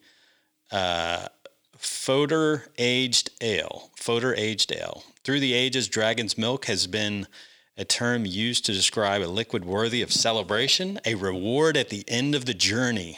uh, Fodor aged ale. Fodor aged ale. Through the ages, dragon's milk has been a term used to describe a liquid worthy of celebration, a reward at the end of the journey.